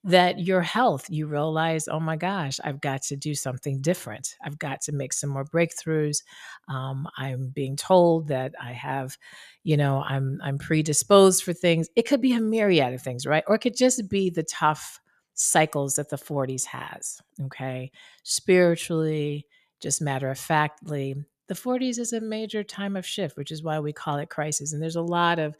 that your health you realize oh my gosh i've got to do something different i've got to make some more breakthroughs um, i'm being told that i have you know i'm i'm predisposed for things it could be a myriad of things right or it could just be the tough cycles that the 40s has okay spiritually just matter-of-factly the 40s is a major time of shift, which is why we call it crisis. And there's a lot of,